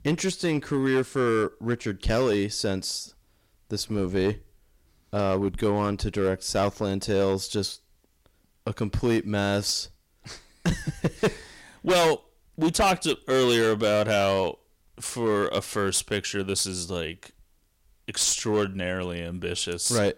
interesting career for Richard Kelly since this movie. Uh, would go on to direct Southland Tales just a complete mess. well, we talked earlier about how, for a first picture, this is like extraordinarily ambitious. Right.